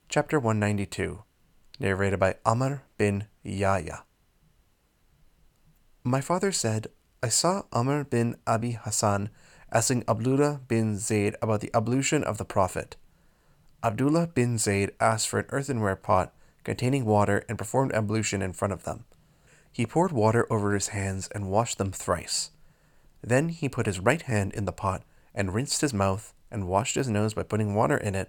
Chapter one ninety two, narrated by Amr bin Yahya. My father said, "I saw Amr bin Abi Hassan." Asking Abdullah bin Zayd about the ablution of the Prophet. Abdullah bin Zayd asked for an earthenware pot containing water and performed ablution in front of them. He poured water over his hands and washed them thrice. Then he put his right hand in the pot and rinsed his mouth and washed his nose by putting water in it